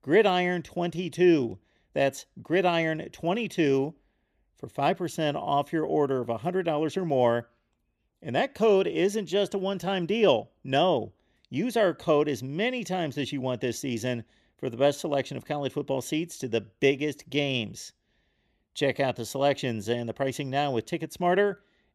Gridiron22. That's Gridiron22 for 5% off your order of $100 or more. And that code isn't just a one time deal. No. Use our code as many times as you want this season for the best selection of college football seats to the biggest games. Check out the selections and the pricing now with Ticket Smarter.